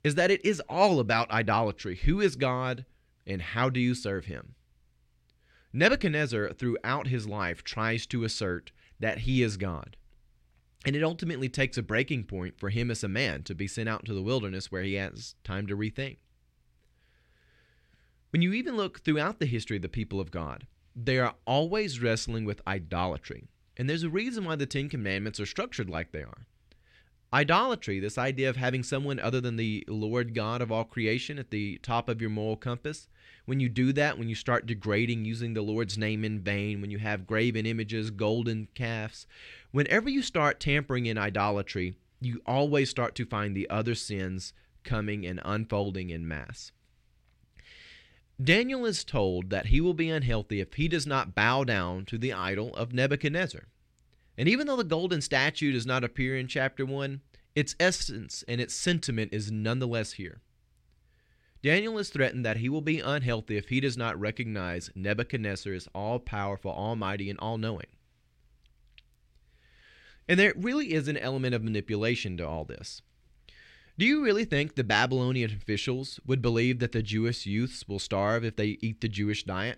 is that it is all about idolatry. Who is God and how do you serve him? Nebuchadnezzar throughout his life tries to assert that he is God. And it ultimately takes a breaking point for him as a man to be sent out into the wilderness where he has time to rethink. When you even look throughout the history of the people of God, they are always wrestling with idolatry. And there's a reason why the Ten Commandments are structured like they are. Idolatry, this idea of having someone other than the Lord God of all creation at the top of your moral compass, when you do that, when you start degrading, using the Lord's name in vain, when you have graven images, golden calves, whenever you start tampering in idolatry, you always start to find the other sins coming and unfolding in mass. Daniel is told that he will be unhealthy if he does not bow down to the idol of Nebuchadnezzar. And even though the golden statue does not appear in chapter 1, its essence and its sentiment is nonetheless here. Daniel is threatened that he will be unhealthy if he does not recognize Nebuchadnezzar as all powerful, almighty, and all knowing. And there really is an element of manipulation to all this. Do you really think the Babylonian officials would believe that the Jewish youths will starve if they eat the Jewish